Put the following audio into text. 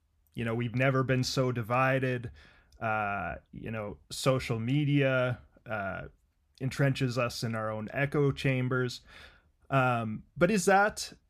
you know we've never been so divided uh you know social media uh entrenches us in our own echo chambers um but is that